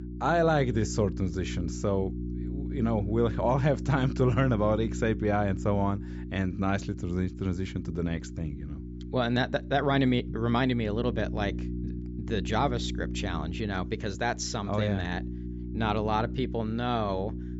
I like this sort of transition so you know we'll all have time to learn about XAPI and so on and nicely transition to the next thing you know Well and that that, that reminded, me, reminded me a little bit like the JavaScript challenge you know because that's something oh, yeah. that not a lot of people know